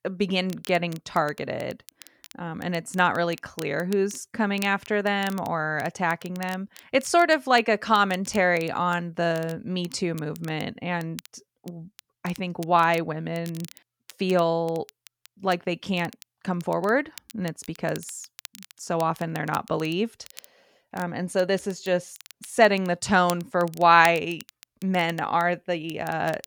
begin getting targeted. Um, and it's not really clear who's coming after them or attacking them. It's sort of like a commentary on the Me Too movement. And I think why women feel like they can't come forward and it's because so often they're not believed um, and so this is just setting the tone for why men are the uh